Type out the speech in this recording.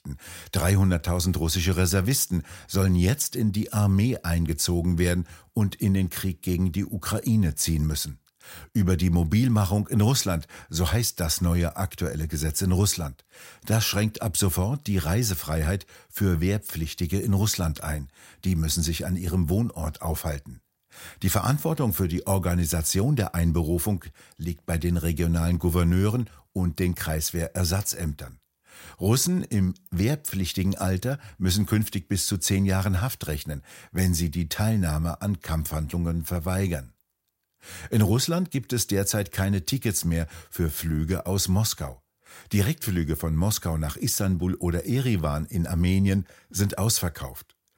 300.000 russische Reservisten sollen jetzt in die Armee eingezogen werden und in den Krieg gegen die Ukraine ziehen müssen über die Mobilmachung in Russland, so heißt das neue aktuelle Gesetz in Russland. Das schränkt ab sofort die Reisefreiheit für Wehrpflichtige in Russland ein. Die müssen sich an ihrem Wohnort aufhalten. Die Verantwortung für die Organisation der Einberufung liegt bei den regionalen Gouverneuren und den Kreiswehrersatzämtern. Russen im wehrpflichtigen Alter müssen künftig bis zu zehn Jahren Haft rechnen, wenn sie die Teilnahme an Kampfhandlungen verweigern. In Russland gibt es derzeit keine Tickets mehr für Flüge aus Moskau. Direktflüge von Moskau nach Istanbul oder Erivan in Armenien sind ausverkauft.